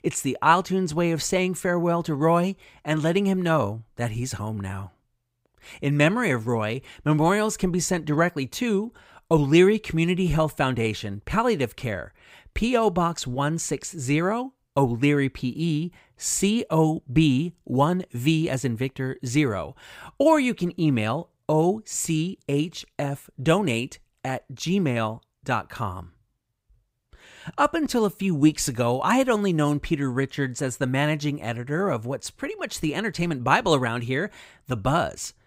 It's the tune's way of saying farewell to Roy and letting him know that he's home now. In memory of Roy, memorials can be sent directly to OLeary Community Health Foundation Palliative Care, PO Box 160 O'Leary P E C O B 1 V as in Victor 0. Or you can email O C H F donate at gmail.com. Up until a few weeks ago, I had only known Peter Richards as the managing editor of what's pretty much the entertainment Bible around here, The Buzz.